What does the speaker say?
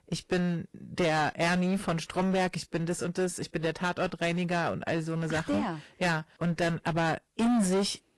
ich bin der Ernie von Stromberg ich bin das und das ich bin der Tatortreiniger und all so eine Sache ja und dann aber in sich